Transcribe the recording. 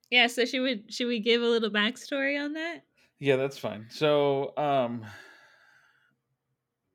Yeah so she would, should we give a little backstory on that? Yeah, that's fine. So um,